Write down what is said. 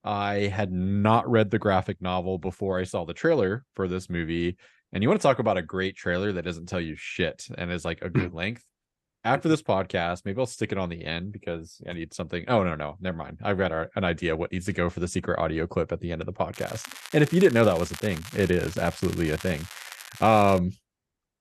i had not read the graphic novel before i saw the trailer for this movie and you want to talk about a great trailer that doesn't tell you shit and is like a good length After this podcast, maybe I'll stick it on the end because I need something. Oh no, no, never mind. I've got an idea what needs to go for the secret audio clip at the end of the podcast. And if you didn't know that was a thing, it is absolutely a thing. Um,